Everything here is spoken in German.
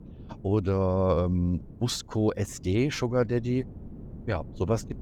oder ähm, Busco SD, Sugar Daddy. Ja, sowas